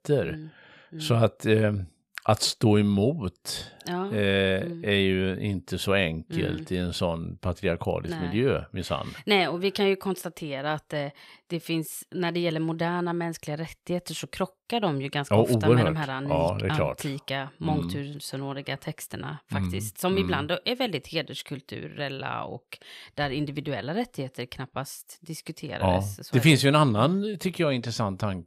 Mm. Mm. Så att, eh, att stå emot ja. eh, mm. är ju inte så enkelt mm. i en sån patriarkalisk Nej. miljö, minsann. Nej, och vi kan ju konstatera att eh, det finns, när det gäller moderna mänskliga rättigheter så krockar de ju ganska ja, ofta oerhört. med de här anik- ja, antika mångtusenåriga mm. texterna faktiskt. Mm. Som mm. ibland är väldigt hederskulturella och där individuella rättigheter knappast diskuteras. Ja. Det finns det. ju en annan, tycker jag, intressant